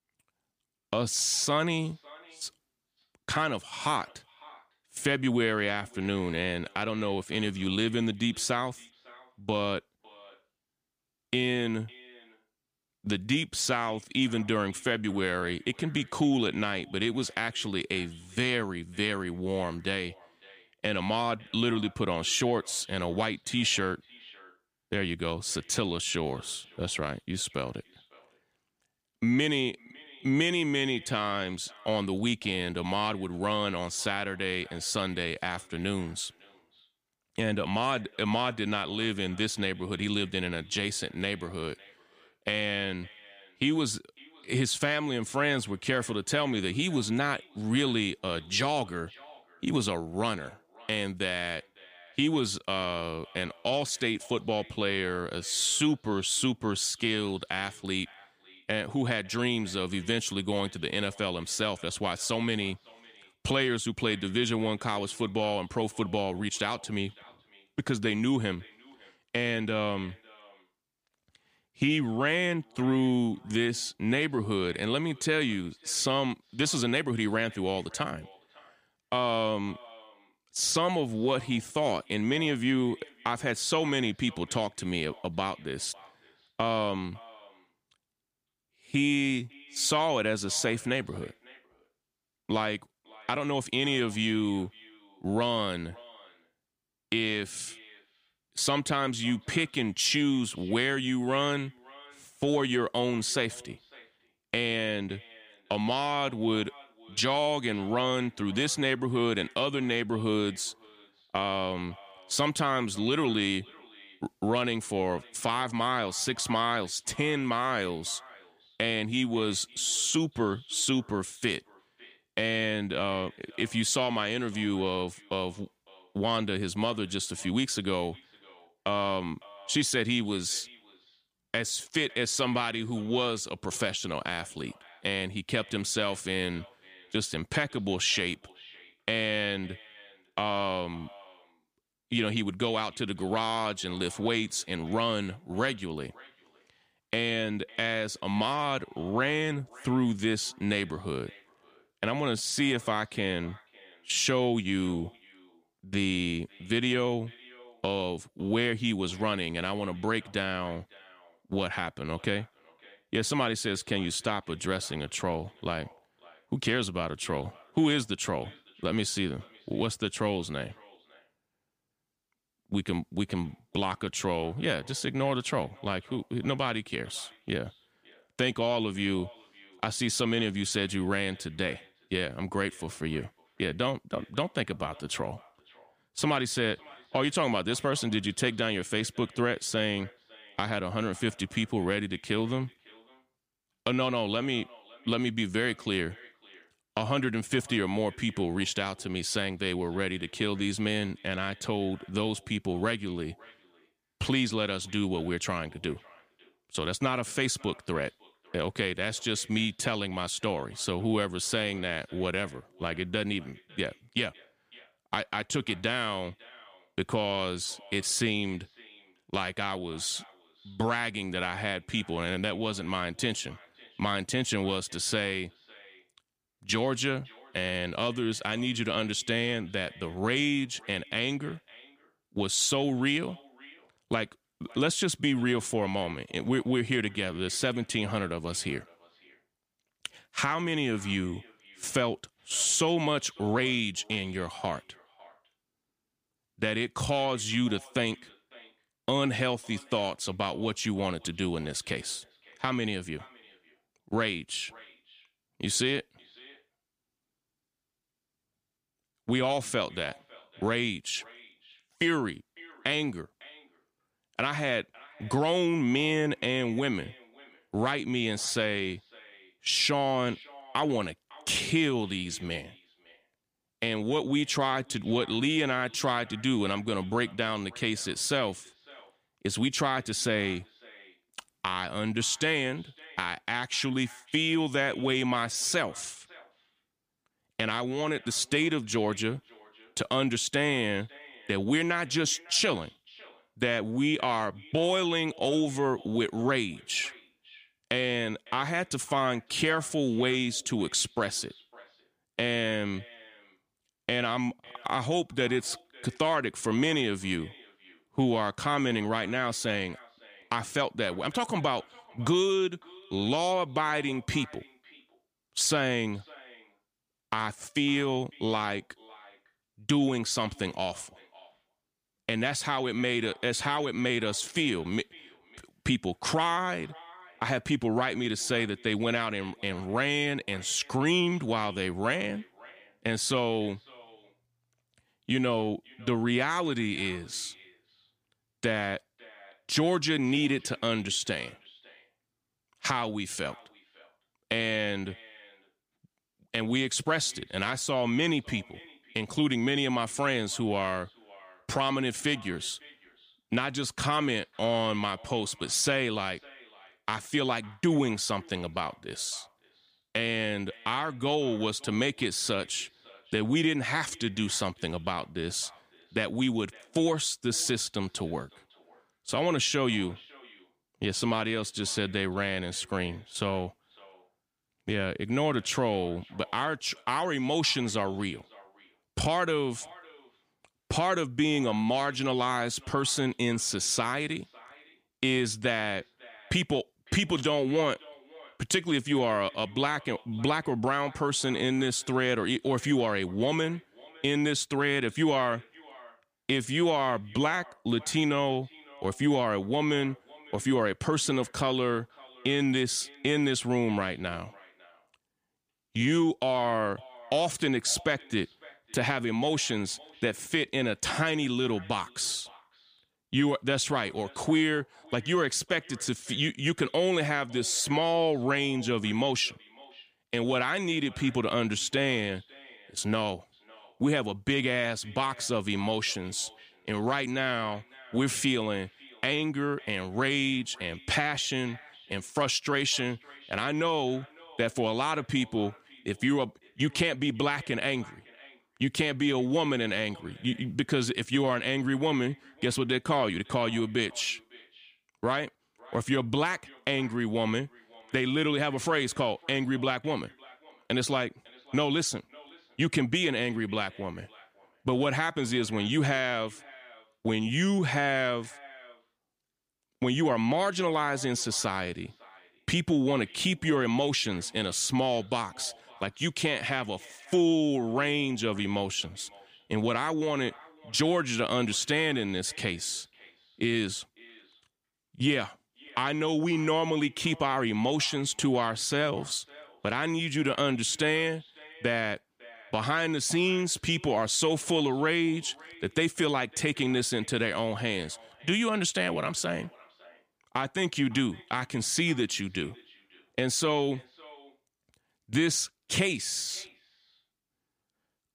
a sunny, kind of hot February afternoon. And I don't know if any of you live in the Deep South, but. In the deep south, even during February, it can be cool at night, but it was actually a very, very warm day. And Ahmad literally put on shorts and a white t shirt. There you go, Satilla Shores. That's right, you spelled it. Many, many, many times on the weekend, Ahmad would run on Saturday and Sunday afternoons and ahmad, ahmad did not live in this neighborhood. he lived in an adjacent neighborhood. and he was, his family and friends were careful to tell me that he was not really a jogger. he was a runner. and that he was uh, an all-state football player, a super, super skilled athlete, and who had dreams of eventually going to the nfl himself. that's why so many players who played division one college football and pro football reached out to me because they knew him and um, he ran through this neighborhood and let me tell you some this was a neighborhood he ran through all the time um, some of what he thought and many of you i've had so many people talk to me about this um, he saw it as a safe neighborhood like i don't know if any of you run if sometimes you pick and choose where you run for your own safety. And Ahmad would jog and run through this neighborhood and other neighborhoods, um, sometimes literally r- running for five miles, six miles, 10 miles, and he was super, super fit. And uh, if you saw my interview of, of, Wanda, his mother, just a few weeks ago, um, she said he was as fit as somebody who was a professional athlete. And he kept himself in just impeccable shape. And, um, you know, he would go out to the garage and lift weights and run regularly. And as Ahmad ran through this neighborhood, and I'm going to see if I can show you. The video of where he was running and I want to break down what happened, okay? Yeah, somebody says, can you stop addressing a troll? Like, who cares about a troll? Who is the troll? Let me see them. What's the troll's name? We can we can block a troll. Yeah, just ignore the troll. Like who, nobody cares. Yeah. Thank all of you. I see so many of you said you ran today. Yeah, I'm grateful for you. Yeah, don't don't don't think about the troll. Somebody said, Oh, you're talking about this person? Did you take down your Facebook threat saying I had 150 people ready to kill them? Oh no, no, let me let me be very clear. 150 or more people reached out to me saying they were ready to kill these men. And I told those people regularly, please let us do what we're trying to do. So that's not a Facebook threat. Okay, that's just me telling my story. So whoever's saying that, whatever. Like it doesn't even yeah, yeah. I took it down because it seemed like I was bragging that I had people, and that wasn't my intention. My intention was to say, Georgia and others, I need you to understand that the rage and anger was so real. Like, let's just be real for a moment. We're here together, there's 1,700 of us here. How many of you felt so much rage in your heart? That it caused you to think unhealthy thoughts about what you wanted to do in this case. How many of you? Rage. You see it? We all felt that rage, fury, anger. And I had grown men and women write me and say, Sean, I wanna kill these men and what we tried to what Lee and I tried to do and I'm going to break down the case itself is we tried to say I understand, I actually feel that way myself. And I wanted the state of Georgia to understand that we're not just chilling, that we are boiling over with rage. And I had to find careful ways to express it. And and i'm I hope that it's cathartic for many of you who are commenting right now saying, "I felt that way. I'm talking about good law abiding people saying, "I feel like doing something awful and that's how it made us, that's how it made us feel People cried. I had people write me to say that they went out and, and ran and screamed while they ran and so you know the reality is that georgia needed to understand how we felt and and we expressed it and i saw many people including many of my friends who are prominent figures not just comment on my post but say like i feel like doing something about this and our goal was to make it such that we didn't have to do something about this that we would force the system to work so i want to show you yeah somebody else just said they ran and screamed so yeah ignore the troll but our our emotions are real part of part of being a marginalized person in society is that people people don't want particularly if you are a black, black or brown person in this thread or, or if you are a woman in this thread if you are if you are black latino or if you are a woman or if you are a person of color in this in this room right now you are often expected to have emotions that fit in a tiny little box you are, that's right or queer like you're expected to fe- you you can only have this small range of emotion. And what I needed people to understand is no. We have a big ass box of emotions and right now we're feeling anger and rage and passion and frustration and I know that for a lot of people if you're you can't be black and angry. You can't be a woman and angry. You, because if you are an angry woman, guess what they call you? They call you a bitch, right? Or if you're a black angry woman, they literally have a phrase called angry black woman. And it's like, no, listen, you can be an angry black woman. But what happens is when you have, when you have, when you are marginalized in society, People want to keep your emotions in a small box, like you can't have a full range of emotions. And what I wanted Georgia to understand in this case is yeah, I know we normally keep our emotions to ourselves, but I need you to understand that behind the scenes, people are so full of rage that they feel like taking this into their own hands. Do you understand what I'm saying? I think you do. I can see that you do. And so this case